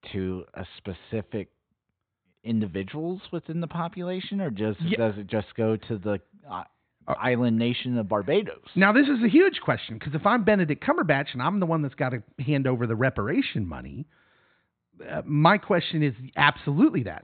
to a specific Individuals within the population, or just, yeah. does it just go to the uh, island nation of Barbados? Now, this is a huge question because if I'm Benedict Cumberbatch and I'm the one that's got to hand over the reparation money, uh, my question is absolutely that.